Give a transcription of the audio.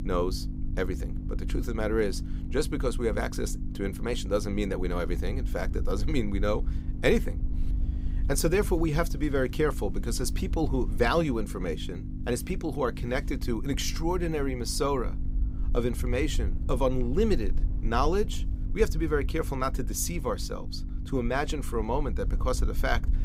knows everything. But the truth of the matter is, just because we have access to information doesn't mean that we know everything. In fact, it doesn't mean we know anything. And so, therefore, we have to be very careful because as people who value information and as people who are connected to an extraordinary Messora, of information of unlimited knowledge we have to be very careful not to deceive ourselves to imagine for a moment that because of the fact